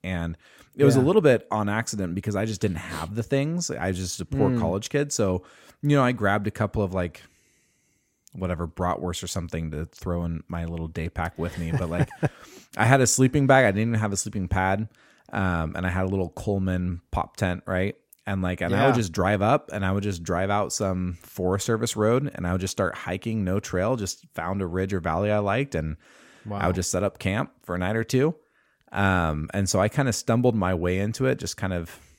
And it yeah. was a little bit on accident because I just didn't have the things. I was just a poor mm. college kid. So, you know, I grabbed a couple of like, whatever, bratwurst or something to throw in my little day pack with me. But like, I had a sleeping bag, I didn't even have a sleeping pad. Um, and i had a little coleman pop tent right and like and yeah. i would just drive up and i would just drive out some forest service road and i would just start hiking no trail just found a ridge or valley i liked and wow. i would just set up camp for a night or two um, and so i kind of stumbled my way into it just kind of